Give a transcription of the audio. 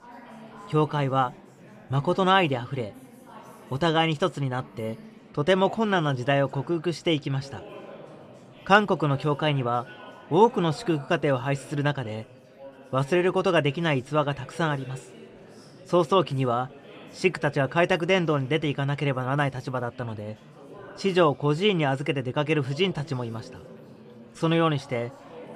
、教会は誠の愛で溢れ、お互いに一つになってとても困難な時代を克服していきました。韓国の教会には多くの祝福過程を廃止する中で忘れることができない逸話がたくさんあります。早々期にはシックたちは開拓伝道に出ていかなければならない立場だったので、市場を個人に預けて出かける婦人たちもいました。そのようにして